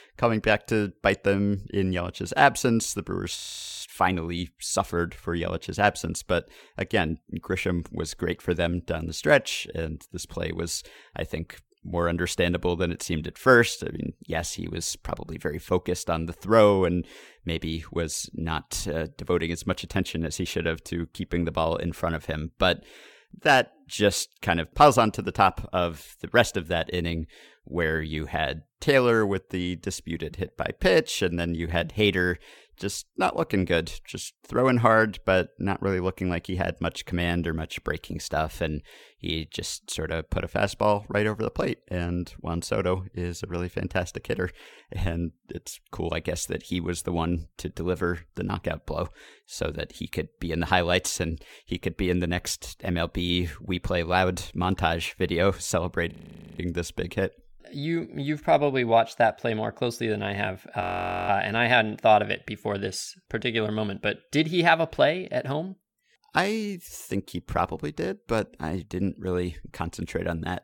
coming back to bite them in Yelich's absence the Brewers finally suffered for Yelich's absence but again Grisham was great for them down the stretch and this play was I think more understandable than it seemed at first. I mean, yes, he was probably very focused on the throw and maybe was not uh, devoting as much attention as he should have to keeping the ball in front of him, but that just kind of piles on to the top of the rest of that inning where you had Taylor with the disputed hit by pitch and then you had Hader just not looking good just throwing hard but not really looking like he had much command or much breaking stuff and he just sort of put a fastball right over the plate and Juan Soto is a really fantastic hitter and it's cool I guess that he was the one to deliver the knockout blow so that he could be in the highlights and he could be in the next MLB we play loud montage video celebrating this big hit. You you've probably watched that play more closely than I have uh and I hadn't thought of it before this particular moment, but did he have a play at home? I think he probably did, but I didn't really concentrate on that